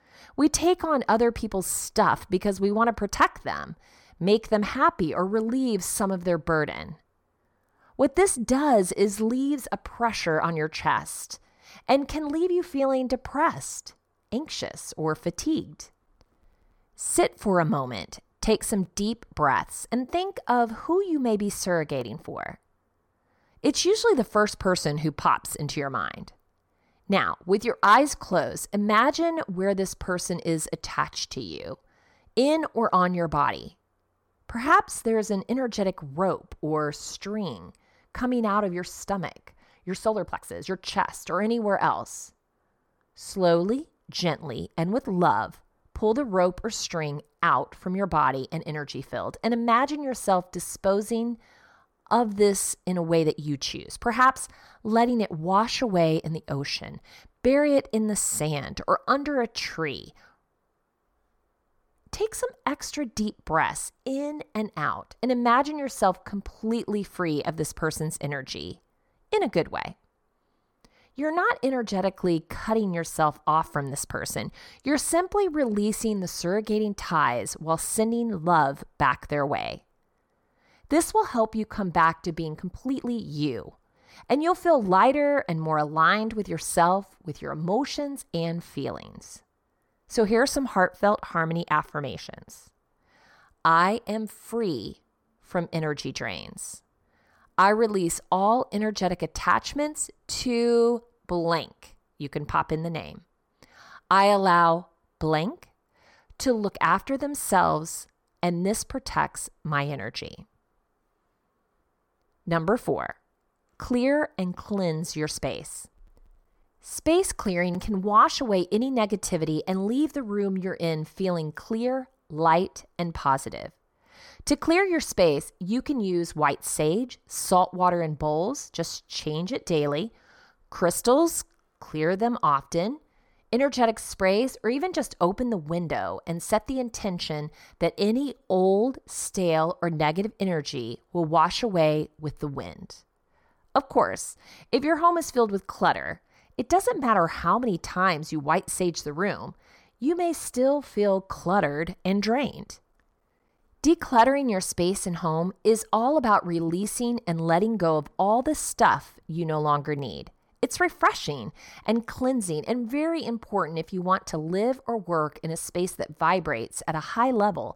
we take on other people's stuff because we want to protect them make them happy or relieve some of their burden what this does is leaves a pressure on your chest and can leave you feeling depressed, anxious, or fatigued. Sit for a moment, take some deep breaths, and think of who you may be surrogating for. It's usually the first person who pops into your mind. Now, with your eyes closed, imagine where this person is attached to you, in or on your body. Perhaps there's an energetic rope or string coming out of your stomach, your solar plexus, your chest, or anywhere else. Slowly, gently, and with love, pull the rope or string out from your body and energy filled. And imagine yourself disposing of this in a way that you choose. Perhaps letting it wash away in the ocean, bury it in the sand or under a tree. Take some extra deep breaths in and out, and imagine yourself completely free of this person's energy. In a good way, you're not energetically cutting yourself off from this person. You're simply releasing the surrogating ties while sending love back their way. This will help you come back to being completely you, and you'll feel lighter and more aligned with yourself, with your emotions and feelings. So here are some heartfelt harmony affirmations I am free from energy drains. I release all energetic attachments to blank. You can pop in the name. I allow blank to look after themselves, and this protects my energy. Number four, clear and cleanse your space. Space clearing can wash away any negativity and leave the room you're in feeling clear, light, and positive. To clear your space, you can use white sage, salt water in bowls, just change it daily, crystals, clear them often, energetic sprays, or even just open the window and set the intention that any old, stale, or negative energy will wash away with the wind. Of course, if your home is filled with clutter, it doesn't matter how many times you white sage the room, you may still feel cluttered and drained. Decluttering your space and home is all about releasing and letting go of all the stuff you no longer need. It's refreshing and cleansing, and very important if you want to live or work in a space that vibrates at a high level